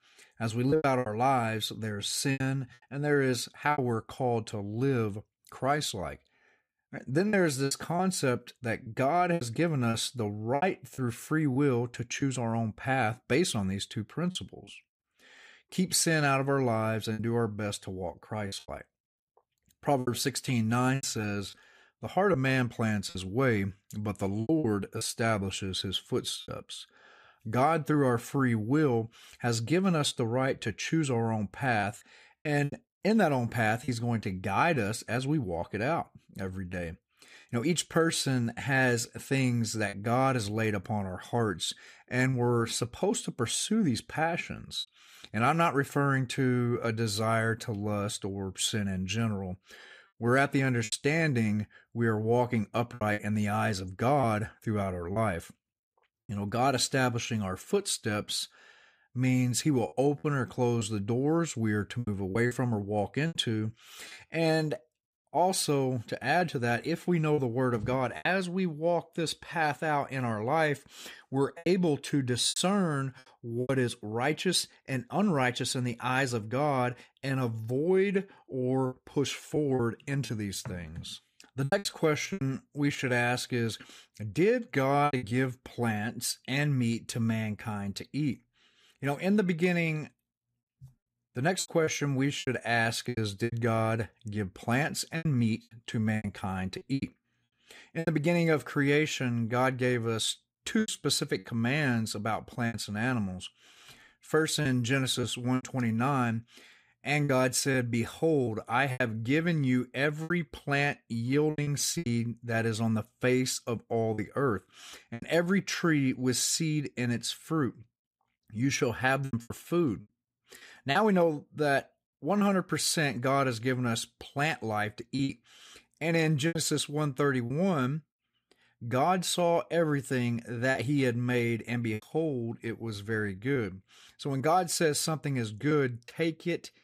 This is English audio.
As we live out our lives, there's sin and there is how we're called to live Christ like. Then there is this concept that God has given us the right through free will to choose our own path based on these two principles. Keep sin out of our lives and do our best to walk Christ like. Proverbs 16:9 says, "The heart of man plans his way, but the Lord establishes his footsteps." God through our free will has given us the right to choose our own path and In that own path, he's going to guide us as we walk it out every day. You know, each person has things that God has laid upon our hearts, and we're supposed to pursue these passions. And I'm not referring to a desire to lust or sin in general. We're at the understanding we are walking upright in the eyes of God throughout our life. You know, God establishing our footsteps. Means he will open or close the doors we are to move away from or walk into. And also to add to that, if we know the word of God, as we walk this path out in our life, we're able to discern what is righteous and unrighteous in the eyes of God and avoid or push forward into these things. The next question we should ask is, did God give plants and meat to mankind to eat? you know in the beginning the next question we should ask is did god give plants and meat to mankind to eat in the beginning of creation god gave us two specific commands about plants and animals first in genesis 129 and god said behold i have given you every plant yielding seed that is on the face of all the earth and every tree with seed in its fruit you shall have them for food. Now we know that 100% God has given us plant life to eat. And in Genesis one thirty one, God saw everything that He had made, and behold, it was very good. So when God says something is good, take it